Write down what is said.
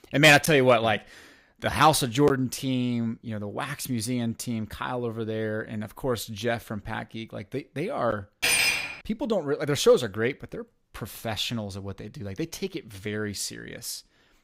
And man, I tell you what, like the House of Jordan team, you know, the Wax Museum team, Kyle over there, and of course, Jeff from Pack Geek, like they, they are people don't really like their shows are great, but they're professionals at what they do. Like they take it very serious.